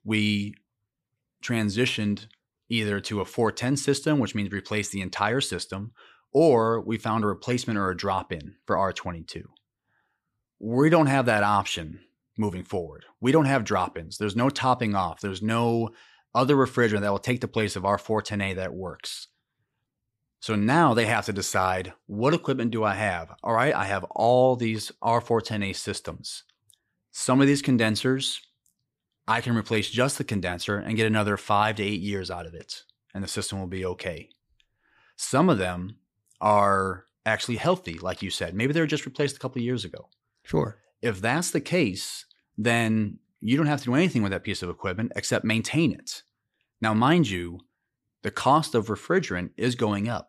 we Transitioned either to a 410 system, which means replace the entire system, or we found a replacement or a drop in for R22. We don't have that option moving forward. We don't have drop ins. There's no topping off. There's no other refrigerant that will take the place of R410A that works. So now they have to decide what equipment do I have? All right, I have all these R410A systems, some of these condensers i can replace just the condenser and get another five to eight years out of it and the system will be okay some of them are actually healthy like you said maybe they were just replaced a couple of years ago sure if that's the case then you don't have to do anything with that piece of equipment except maintain it now mind you the cost of refrigerant is going up